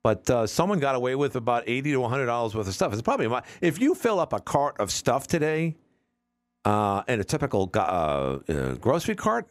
But uh, someone got away with about $80 to $100 worth of stuff. It's probably If you fill up a cart of stuff today in uh, a typical uh, uh, grocery cart,